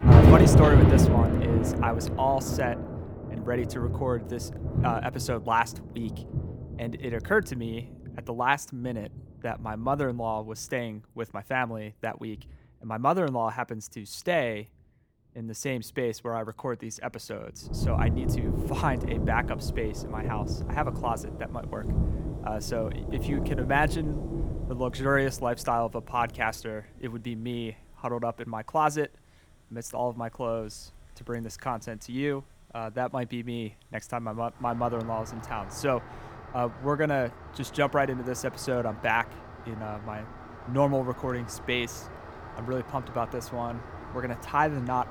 Uh, funny story with this one is I was all set and ready to record this uh, episode last week, and it occurred to me at the last minute that my mother in law was staying with my family that week, and my mother in law happens to stay in the same space where I record these episodes. So I need to find a backup space in my house. I have a closet that might work. Uh, so if you can imagine. The luxurious lifestyle of a podcaster, it would be me huddled up in my closet amidst all of my clothes to bring this content to you. Uh, that might be me next time my, mo- my mother in law is in town. So, uh, we're going to just jump right into this episode. I'm back in uh, my normal recording space. I'm really pumped about this one. We're going to tie the knot